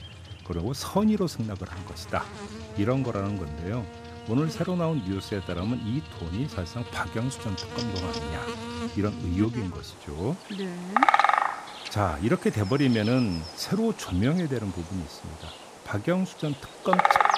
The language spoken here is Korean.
그리고 선의로 승낙을 한 것이다. 이런 거라는 건데요. 오늘 새로 나온 뉴스에 따르면 이 돈이 사실상 박영수 전 특검 돈 아니냐. 이런 의혹인 것이죠. 네. 자, 이렇게 돼 버리면은 새로 조명이 되는 부분이 있습니다. 박영수전 특검